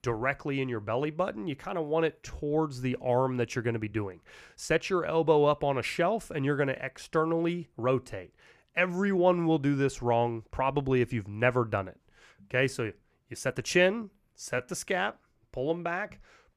directly in your belly button. You kind of want it towards the arm that you're going to be doing. Set your elbow up on a shelf, and you're going to externally rotate. Everyone will do this wrong, probably if you've never done it. Okay, so. You set the chin, set the scap, pull them back,